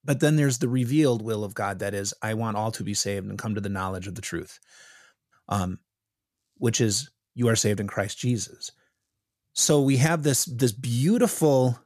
but then there's the revealed will of God that is I want all to be saved and come to the knowledge of the truth, um, which is you are saved in Christ Jesus. So we have this this beautiful